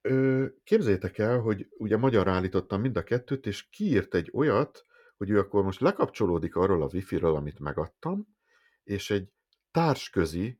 Képzeljétek el, hogy ugye Magyar állítottam mind a kettőt, és kiírt egy olyat, hogy ő akkor most lekapcsolódik arról a wifi-ről, amit megadtam, és egy társközi